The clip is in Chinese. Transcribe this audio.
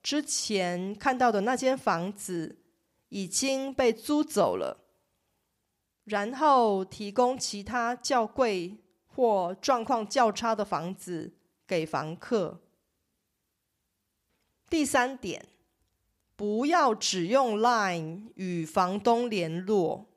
之前看到的那间房子已经被租走了，然后提供其他较贵。或状况较差的房子给房客。第三点，不要只用 Line 与房东联络